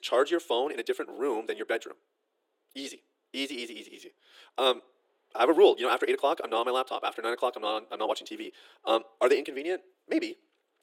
charge your phone in a different room than your bedroom easy easy easy easy easy um, i have a rule you know after 8 o'clock i'm not on my laptop after 9 o'clock i'm not on i'm not watching tv um, are they inconvenient maybe